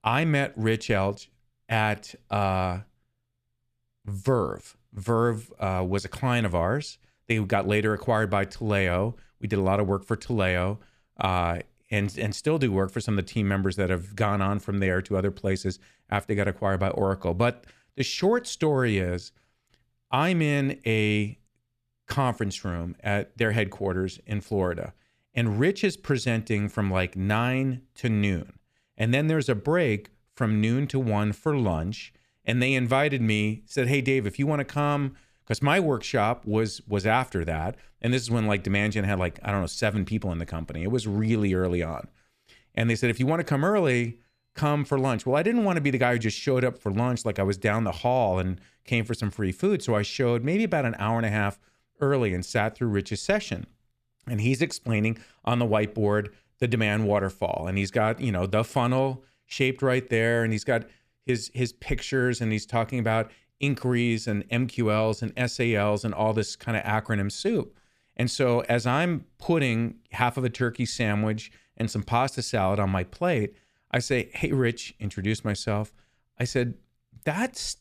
I met Rich Elch at. Uh, Verve, Verve uh, was a client of ours. They got later acquired by Taleo. We did a lot of work for Taleo, uh, and and still do work for some of the team members that have gone on from there to other places after they got acquired by Oracle. But the short story is, I'm in a conference room at their headquarters in Florida, and Rich is presenting from like nine to noon, and then there's a break from noon to one for lunch. And they invited me. Said, "Hey, Dave, if you want to come, because my workshop was was after that. And this is when like DemandGen had like I don't know seven people in the company. It was really early on. And they said, if you want to come early, come for lunch. Well, I didn't want to be the guy who just showed up for lunch. Like I was down the hall and came for some free food. So I showed maybe about an hour and a half early and sat through Rich's session. And he's explaining on the whiteboard the demand waterfall. And he's got you know the funnel shaped right there. And he's got his, his pictures, and he's talking about inquiries and MQLs and SALs and all this kind of acronym soup. And so, as I'm putting half of a turkey sandwich and some pasta salad on my plate, I say, Hey, Rich, introduce myself. I said, That